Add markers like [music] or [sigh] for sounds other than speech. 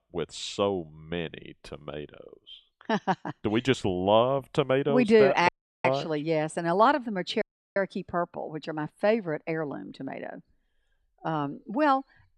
with so many tomatoes [laughs] do we just love tomatoes we do that actually much? yes and a lot of them are cherokee purple which are my favorite heirloom tomato um, well